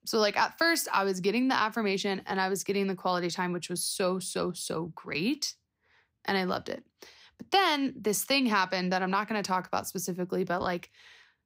So like at first I was getting the affirmation and I was getting the quality time, which was so, so, so great. And I loved it. But then this thing happened that I'm not going to talk about specifically, but like